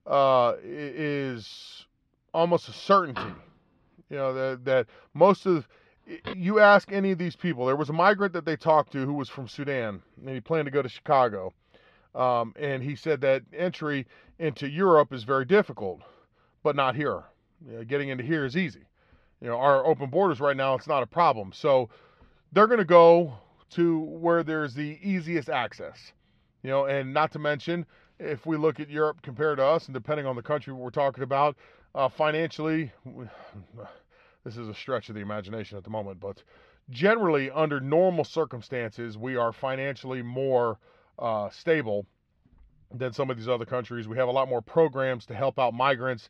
uh is almost a certainty you know that that most of you ask any of these people there was a migrant that they talked to who was from Sudan and he planned to go to Chicago um and he said that entry into Europe is very difficult, but not here you know, getting into here is easy you know our open borders right now it's not a problem, so they're gonna go to where there's the easiest access you know and not to mention. If we look at Europe compared to us, and depending on the country we're talking about, uh, financially, we, this is a stretch of the imagination at the moment, but generally, under normal circumstances, we are financially more uh, stable. Than some of these other countries. We have a lot more programs to help out migrants,